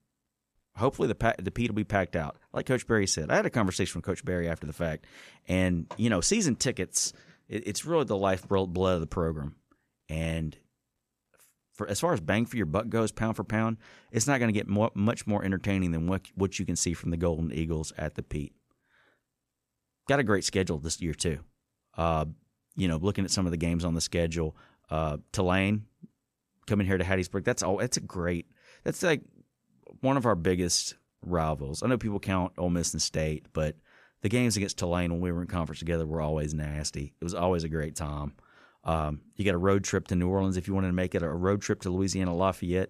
Hopefully the the Pete will be packed out. Like Coach Barry said, I had a conversation with Coach Barry after the fact, and you know, season tickets. It, it's really the life blood of the program, and for, as far as bang for your buck goes, pound for pound, it's not going to get more, much more entertaining than what what you can see from the Golden Eagles at the Pete. Got a great schedule this year too. Uh, you know, looking at some of the games on the schedule, uh, Tulane coming here to Hattiesburg. That's all. It's a great. That's like. One of our biggest rivals. I know people count Ole Miss and State, but the games against Tulane when we were in conference together were always nasty. It was always a great time. Um, you got a road trip to New Orleans if you wanted to make it. A road trip to Louisiana